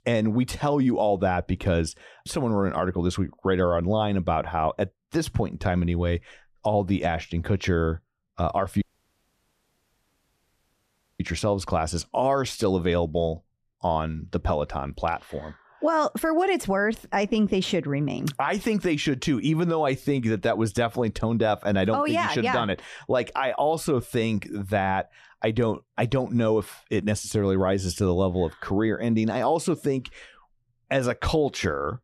And we tell you all that because someone wrote an article this week Radar Online about how at this point in time anyway all the Ashton Kutcher, uh, our future selves classes are still available on the Peloton platform. Well, for what it's worth, I think they should remain. I think they should too. Even though I think that that was definitely tone deaf, and I don't oh, think yeah, you should have yeah. done it. Like I also think that I don't. I don't know if it necessarily rises to the level of career ending. I also think as a culture